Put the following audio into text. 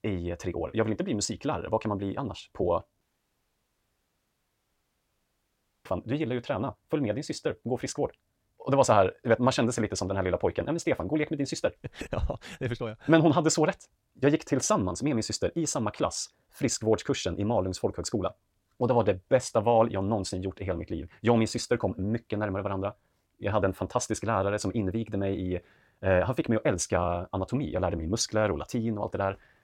i tre år. Jag vill inte bli musiklärare. Vad kan man bli annars på Stefan, du gillar ju att träna. Följ med din syster, gå friskvård. Och det var så här, du vet, man kände sig lite som den här lilla pojken. men Stefan, gå och lek med din syster. Ja, det förstår jag. Men hon hade så rätt. Jag gick tillsammans med min syster i samma klass friskvårdskursen i Malungs folkhögskola. Och det var det bästa val jag någonsin gjort i hela mitt liv. Jag och min syster kom mycket närmare varandra. Jag hade en fantastisk lärare som invigde mig i... Eh, han fick mig att älska anatomi. Jag lärde mig muskler och latin och allt det där.